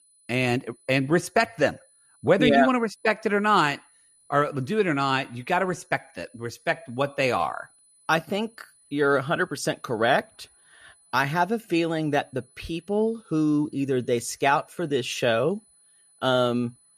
and, and respect them. Whether yeah. you want to respect it or not, or do it or not, you've got to respect them, respect what they are. I think you're 100% correct. I have a feeling that the people who either they scout for this show um,